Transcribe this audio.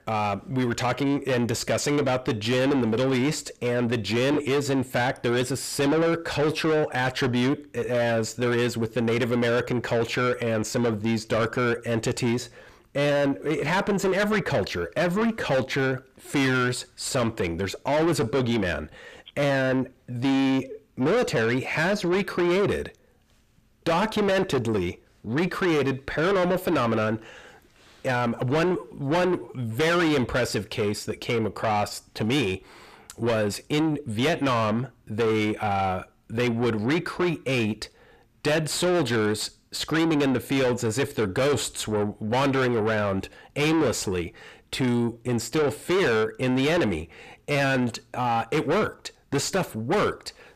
uh, we were talking and discussing about the jinn in the Middle East. and the jinn is, in fact, there is a similar cultural attribute as there is with the Native American culture and some of these darker entities. And it happens in every culture. Every culture fears something. There's always a boogeyman. And the military has recreated, documentedly recreated paranormal phenomenon. Um, one one very impressive case that came across to me was in Vietnam they uh, they would recreate dead soldiers screaming in the fields as if their ghosts were wandering around aimlessly to instill fear in the enemy and uh, it worked the stuff worked